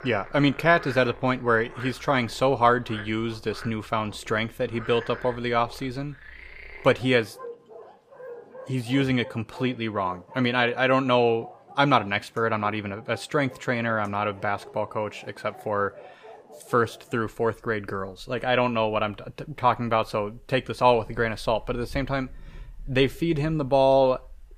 Yeah, I mean, Cat is at a point where he's trying so hard to use this newfound strength that he built up over the off season, but he has he's using it completely wrong. I mean, I I don't know. I'm not an expert. I'm not even a strength trainer. I'm not a basketball coach except for first through fourth grade girls. Like, I don't know what I'm t- talking about. So, take this all with a grain of salt. But at the same time, they feed him the ball